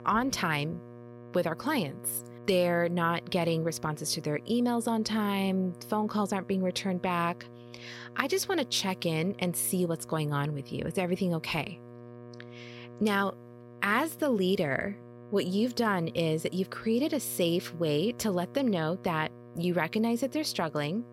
on time with our clients. They're not getting responses to their emails on time, phone calls aren't being returned back. I just want to check in and see what's going on with you. Is everything okay? Now, as the leader, what you've done is that you've created a safe way to let them know that you recognize that they're struggling,